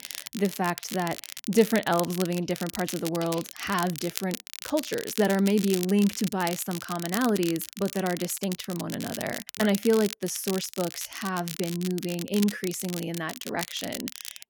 The fact that different elves living in different parts of the world have different. Cultures that are maybe linked by some commonalities, but that are distinct from one another. Right. And I feel like the source books have been moving increasingly in that direction.